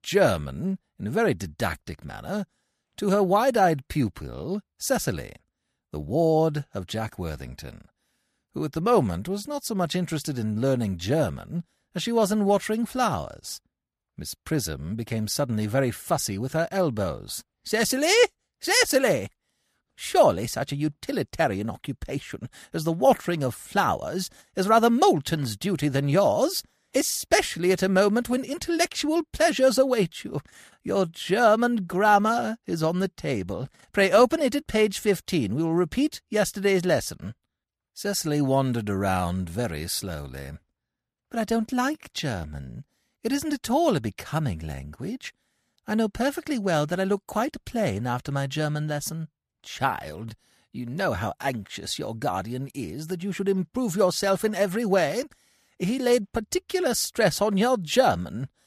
German, in a very didactic manner, to her wide eyed pupil, Cecily, the ward of Jack Worthington, who at the moment was not so much interested in learning German as she was in watering flowers. Miss Prism became suddenly very fussy with her elbows. Cecily! Cecily! Surely such a utilitarian occupation as the watering of flowers is rather Moulton's duty than yours especially at a moment when intellectual pleasures await you your german grammar is on the table pray open it at page 15 we will repeat yesterday's lesson cecily wandered around very slowly but i don't like german it isn't at all a becoming language i know perfectly well that i look quite plain after my german lesson child, you know how anxious your guardian is that you should improve yourself in every way. He laid particular stress on your German